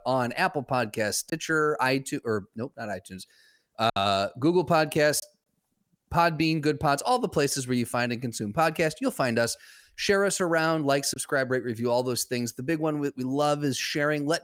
on Apple Podcasts, Stitcher, iTunes, or nope, not iTunes, uh, Google Podcasts, Podbean, Good Pods, all the places where you find and consume podcast. You'll find us. Share us around, like, subscribe, rate, review, all those things. The big one that we love is sharing. Let